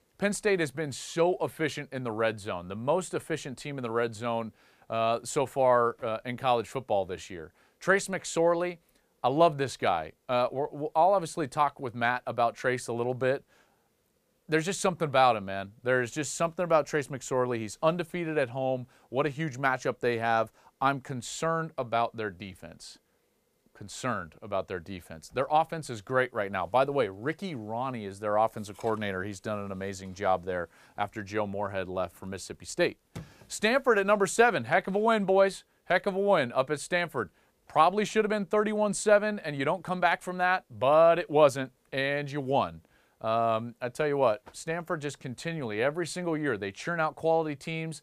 Penn State has been so efficient in the red zone, the most efficient team in the red zone uh, so far uh, in college football this year. Trace McSorley. I love this guy. Uh, we'll, I'll obviously talk with Matt about Trace a little bit. There's just something about him, man. There is just something about Trace McSorley. He's undefeated at home. What a huge matchup they have. I'm concerned about their defense. Concerned about their defense. Their offense is great right now. By the way, Ricky Ronnie is their offensive coordinator. He's done an amazing job there after Joe Moorhead left for Mississippi State. Stanford at number seven. Heck of a win, boys. Heck of a win up at Stanford. Probably should have been 31 7, and you don't come back from that, but it wasn't, and you won. Um, I tell you what, Stanford just continually, every single year, they churn out quality teams.